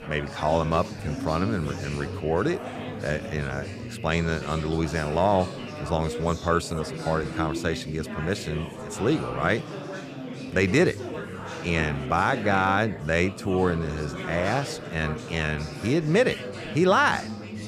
maybe call him up and confront him and, re- and record it uh, and explain that under Louisiana law as long as one person that's a part of the conversation gives permission it's legal right they did it and by God they tore into his ass and and he admitted he lied